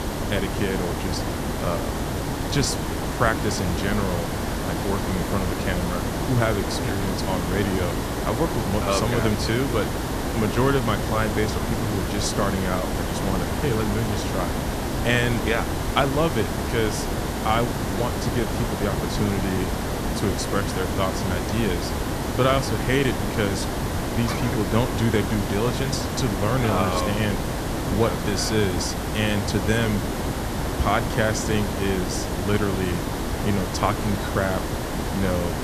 etiquette or just uh, just practice in general, like working in front of a camera who have experience mm-hmm. on radio i've worked with mo- okay. some of them too but majority of my client base are people who are just starting out that just want to hey let me just try and yeah i love it because i want to give people the opportunity to express their thoughts and ideas but i also hate it because these people don't do their due diligence to learn and oh. understand what okay. this is and to them podcasting is literally you know talking crap you know, uh